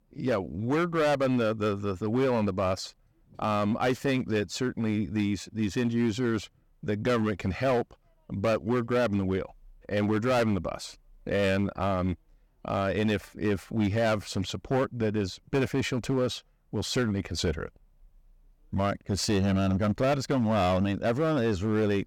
yeah, we're grabbing the, the, the, the wheel on the bus. Um, I think that certainly these, these end users, the government can help, but we're grabbing the wheel and we're driving the bus. And um, uh, and if, if we have some support that is beneficial to us, we'll certainly consider it. Mark, could to see you here, man. I'm glad it's gone well. I mean, everyone is really